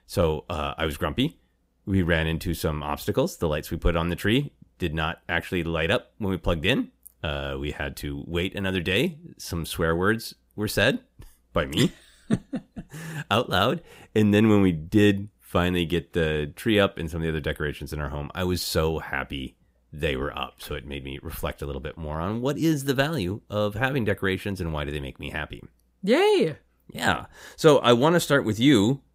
So uh, I was grumpy. We ran into some obstacles. The lights we put on the tree did not actually light up when we plugged in. Uh, we had to wait another day. Some swear words were said by me out loud. And then when we did finally get the tree up and some of the other decorations in our home, I was so happy they were up. So it made me reflect a little bit more on what is the value of having decorations and why do they make me happy? Yay! yeah so i want to start with you